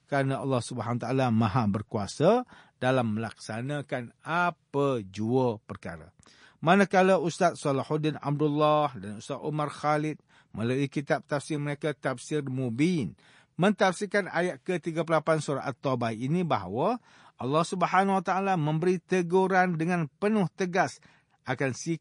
kerana Allah Subhanahu Wa Taala Maha berkuasa dalam melaksanakan apa jua perkara. Manakala Ustaz Salahuddin Abdullah dan Ustaz Umar Khalid melalui kitab tafsir mereka Tafsir Mubin mentafsirkan ayat ke-38 surah At-Taubah ini bahawa Allah Subhanahu Wa Taala memberi teguran dengan penuh tegas akan